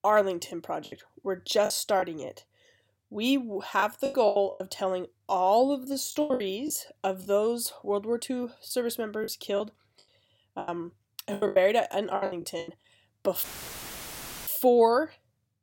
Arlington Project. We're just starting it. We have the goal of telling all of the stories of those World War II service members killed um, who were buried in Arlington before